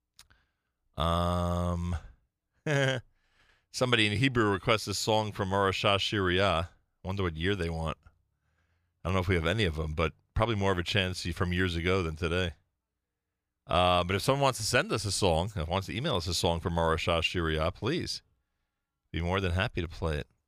Um, somebody in Hebrew requests a song from Marashah Shiriya. I wonder what year they want. I don't know if we have any of them, but probably more of a chance from years ago than today. Uh, but if someone wants to send us a song, if someone wants to email us a song from Marashah Shiriya, please, be more than happy to play it.